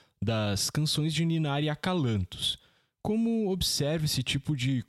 das canções de Ninaria Calantos. Como observa esse tipo de